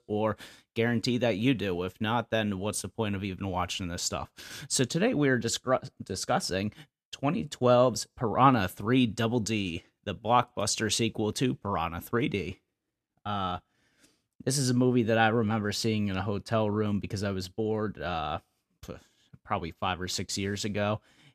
or guarantee that you do. If not, then what's the point of even watching this stuff? So today we are discuss- discussing 2012's Piranha 3D, the blockbuster sequel to Piranha 3D. Uh this is a movie that I remember seeing in a hotel room because I was bored uh probably 5 or 6 years ago.